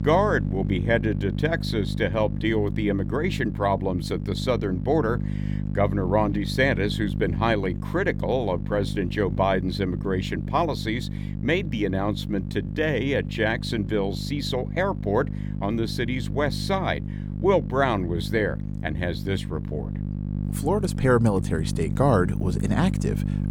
Guard will be headed to Texas to help deal with the immigration problems at the southern border. Governor Ron DeSantis, who's been highly critical of President Joe Biden's immigration policies, made the announcement today at Jacksonville's Cecil Airport on the city's west side. Will Brown was there and has this report. Florida's paramilitary state guard was inactive